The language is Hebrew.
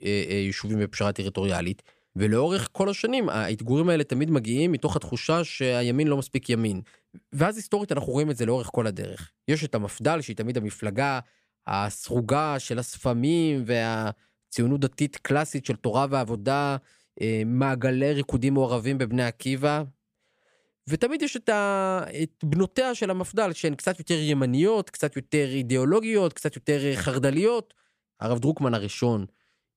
יישובים אה, אה, בפשרה טריטוריאלית. ולאורך כל השנים האתגורים האלה תמיד מגיעים מתוך התחושה שהימין לא מספיק ימין. ואז היסטורית אנחנו רואים את זה לאורך כל הדרך. יש את המפד"ל שהיא תמיד המפלגה הסרוגה של הספמים, והציונות דתית קלאסית של תורה ועבודה, מעגלי ריקודים מעורבים בבני עקיבא. ותמיד יש את בנותיה של המפד"ל שהן קצת יותר ימניות, קצת יותר אידיאולוגיות, קצת יותר חרד"ליות. הרב דרוקמן הראשון.